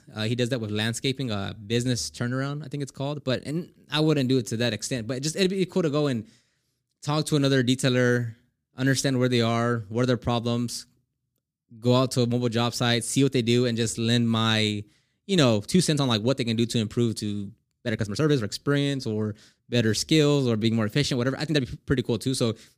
uh, he does that with landscaping, a uh, business turnaround, I think it's called. But, and I wouldn't do it to that extent, but just it'd be cool to go and talk to another detailer, understand where they are, what are their problems, go out to a mobile job site, see what they do, and just lend my, you know, two cents on like what they can do to improve to better customer service or experience or better skills or being more efficient, whatever. I think that'd be pretty cool too. So